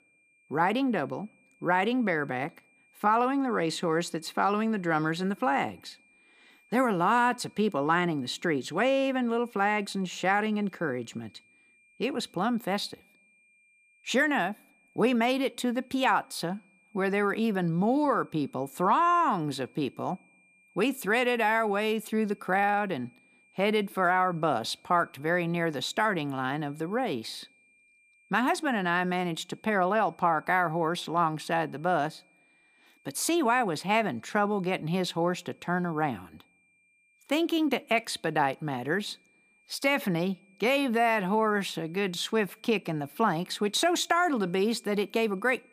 Riding double, riding bareback, following the racehorse that's following the drummers and the flags. There were lots of people lining the streets, waving little flags and shouting encouragement. It was plumb festive. Sure enough, we made it to the piazza where there were even more people, throngs of people. We threaded our way through the crowd and headed for our bus parked very near the starting line of the race. My husband and I managed to parallel park our horse alongside the bus, but CY was having trouble getting his horse to turn around. Thinking to expedite matters, Stephanie gave that horse a good swift kick in the flanks, which so startled the beast that it gave a great